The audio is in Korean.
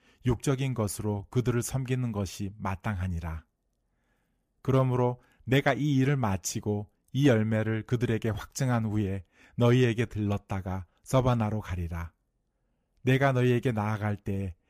육적인 것으로 그들을 섬기는 것이 마땅하니라. 그러므로 내가 이 일을 마치고 이 열매를 그들에게 확증한 후에 너희에게 들렀다가 서바나로 가리라. 내가 너희에게 나아갈 때에